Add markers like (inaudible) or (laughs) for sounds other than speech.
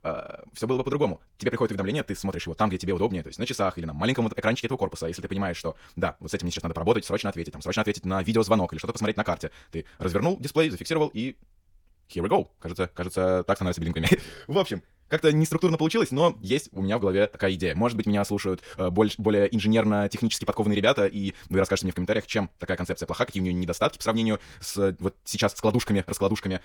все было бы по-другому. Тебе приходит уведомление, ты смотришь его там, где тебе удобнее, то есть на часах или на маленьком вот экранчике этого корпуса. Если ты понимаешь, что да, вот с этим мне сейчас надо поработать, срочно ответить, там срочно ответить на видеозвонок или что-то посмотреть на карте, ты развернул дисплей, зафиксировал и here we go. Кажется, кажется так становится билингвами. (laughs) В общем. Как-то не структурно получилось, но есть у меня в голове такая идея. Может быть, меня слушают э, больш, более инженерно-технически подкованные ребята, и вы расскажете мне в комментариях, чем такая концепция плоха, какие у нее недостатки по сравнению с э, вот сейчас с кладушками, раскладушками,